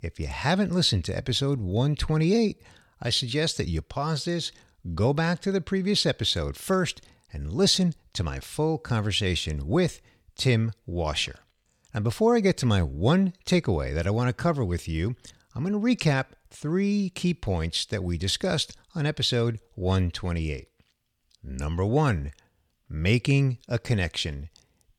if you haven't listened to episode 128, I suggest that you pause this, go back to the previous episode first. And listen to my full conversation with Tim Washer. And before I get to my one takeaway that I want to cover with you, I'm going to recap three key points that we discussed on episode 128. Number one, making a connection.